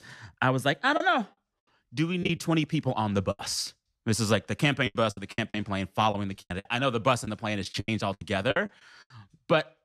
I was like, I don't know. Do we need 20 people on the bus? This is like the campaign bus or the campaign plane following the candidate. I know the bus and the plane has changed altogether. But